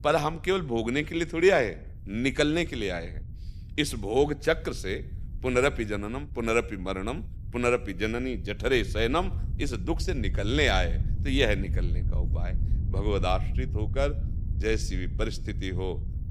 पर हम केवल भोगने के लिए थोड़ी आए निकलने के लिए आए हैं इस भोग चक्र से पुनरअि जननम पुनरपि मरणम पुनरअि जननी जठरे सैनम इस दुख से निकलने आए तो यह है निकलने का उपाय भगवद आश्रित होकर जैसी भी परिस्थिति हो